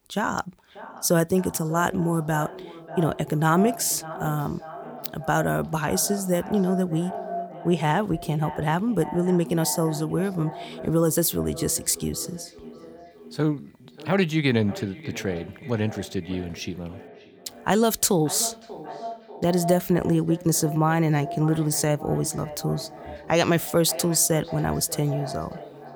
job. So I think it's a lot more about you know economics um, about our biases that you know that we we have. we can't help but have them, but really making ourselves aware of them and realize that's really just excuses. So, how did you get into the trade? What interested you in sheet metal? I love tools. That is definitely a weakness of mine, and I can literally say I've always loved tools. I got my first tool set when I was 10 years old.